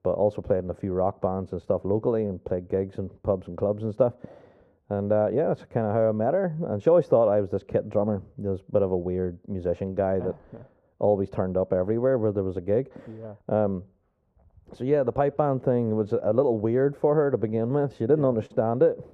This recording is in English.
But also played in a few rock bands and stuff locally, and played gigs in pubs and clubs and stuff. And uh, yeah, that's kind of how I met her. And she always thought I was this kid drummer, this bit of a weird musician guy that yeah, yeah. always turned up everywhere where there was a gig. Yeah. Um. So yeah, the pipe band thing was a little weird for her to begin with. She didn't yeah. understand it,